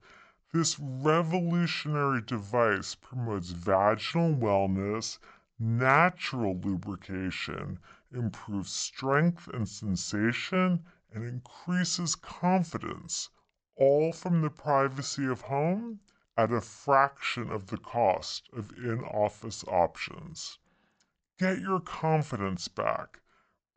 this revolutionary device promotes vaginal wellness natural lubrication improves strength and sensation and increases confidence all from the privacy of home at a fraction of the cost of in-office options get your confidence back